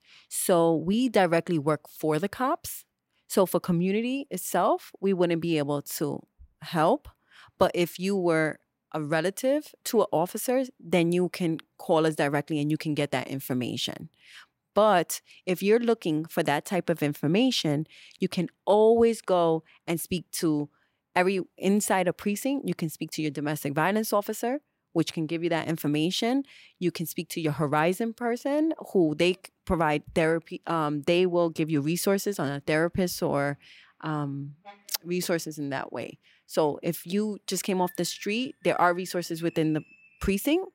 So we directly work for the cops. So for community itself, we wouldn't be able to help but if you were a relative to an officer then you can call us directly and you can get that information but if you're looking for that type of information you can always go and speak to every inside a precinct you can speak to your domestic violence officer which can give you that information you can speak to your horizon person who they provide therapy um, they will give you resources on a therapist or um, resources in that way so, if you just came off the street, there are resources within the precinct,